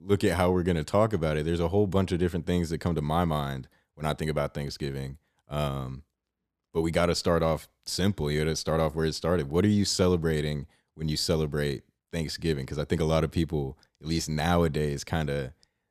look at how we're gonna talk about it. There's a whole bunch of different things that come to my mind when I think about Thanksgiving. Um, but we gotta start off simple. You gotta start off where it started. What are you celebrating when you celebrate Thanksgiving cuz I think a lot of people at least nowadays kind of